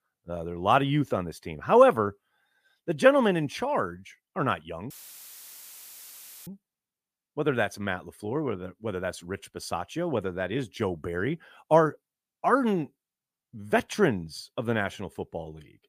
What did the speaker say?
Uh, there are a lot of youth on this team. However, the gentlemen in charge are not young whether that's Matt LaFleur whether whether that's Rich Bisaccio, whether that is Joe Barry are are veterans of the National Football League